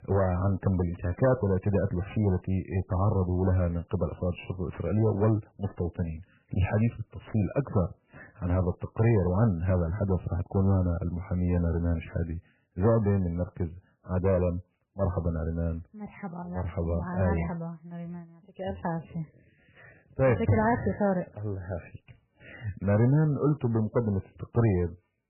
وعن كم الانتهاكات والاعتداءات الوحشيه التي تعرضوا لها من قبل افراد الشرطه الاسرائيليه والمستوطنين. للحديث بالتفصيل اكثر عن هذا التقرير وعن هذا الحدث ستكون تكون معنا المحاميه ناريمان شهادي زعبي من مركز عدالم، مرحبا ناريمان. مرحبا يا مرحبا. يا آية. مرحبا ناريمان يعطيك الف عافيه. طيب يعطيك العافية طارق الله يعافيك ناريمان قلتوا بمقدمة التقرير